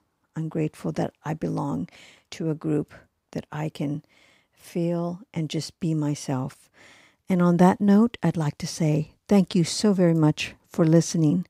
i'm grateful that i belong to a group that i can feel and just be myself and on that note i'd like to say thank you so very much for listening